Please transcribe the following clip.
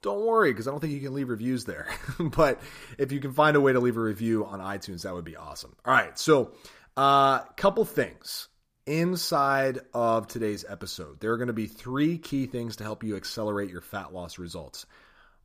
don't worry because I don't think you can leave reviews there. but if you can find a way to leave a review on iTunes, that would be awesome. All right. So, a uh, couple things inside of today's episode. There are going to be three key things to help you accelerate your fat loss results.